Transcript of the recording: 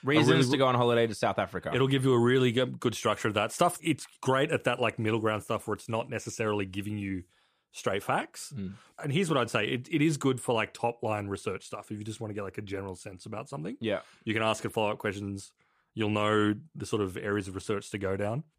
reasons to go on holiday to South Africa. It'll yeah. give you a really good, good structure of that stuff. It's great at that like middle ground stuff where it's not necessarily giving you straight facts mm. and here's what i'd say it, it is good for like top line research stuff if you just want to get like a general sense about something yeah you can ask a follow up questions you'll know the sort of areas of research to go down